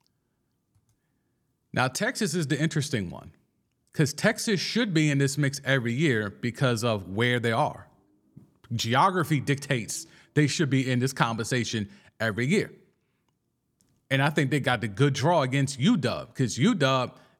Now, Texas is the interesting one because Texas should be in this mix every year because of where they are. Geography dictates they should be in this conversation every year. And I think they got the good draw against UW because UW.